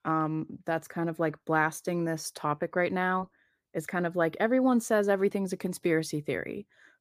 um, that's kind of like blasting this topic right now is kind of like everyone says everything's a conspiracy theory.